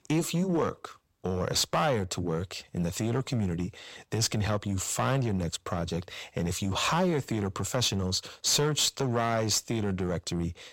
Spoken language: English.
If you work or aspire to work in the theater community, this can help you find your next project. And if you hire theater professionals, search the Rise Theater directory